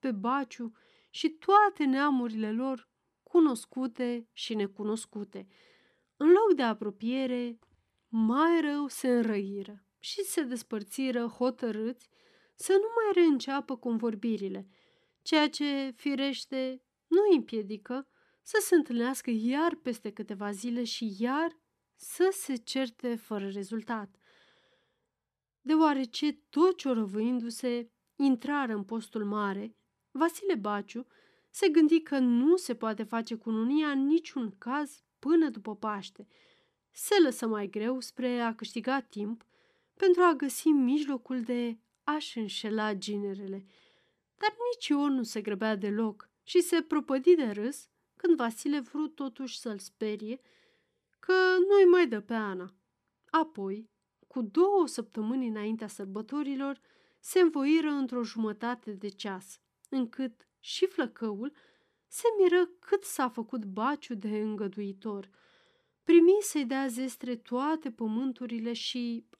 pe Baciu și toate neamurile lor cunoscute și necunoscute. În loc de apropiere, mai rău se înrăiră. și se despărțiră hotărâți să nu mai reînceapă cu vorbirile, ceea ce, firește, nu îi împiedică să se întâlnească iar peste câteva zile și iar să se certe fără rezultat. Deoarece, tot ciorăvâindu-se, intrară în postul mare, Vasile Baciu se gândi că nu se poate face cu unia niciun caz până după Paște. Se lăsă mai greu spre a câștiga timp pentru a găsi mijlocul de aș înșela ginerele. Dar nici nu se grăbea deloc și se propădi de râs când Vasile vrut totuși să-l sperie că nu-i mai dă pe Ana. Apoi, cu două săptămâni înaintea sărbătorilor, se învoiră într-o jumătate de ceas, încât și flăcăul se miră cât s-a făcut baciu de îngăduitor. Primi să-i dea zestre toate pământurile și